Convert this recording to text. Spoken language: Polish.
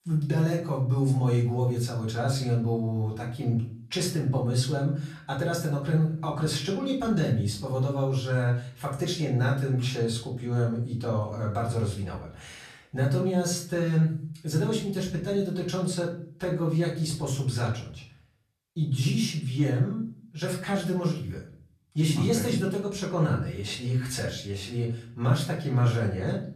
daleko był w mojej głowie cały czas i on był takim czystym pomysłem, a teraz ten okre- okres szczególnie pandemii spowodował, że faktycznie na tym się skupiłem i to bardzo rozwinąłem. Natomiast zadałeś mi też pytanie dotyczące tego, w jaki sposób zacząć. I dziś wiem, że w każdy możliwy. Jeśli okay. jesteś do tego przekonany, jeśli chcesz, jeśli masz takie marzenie,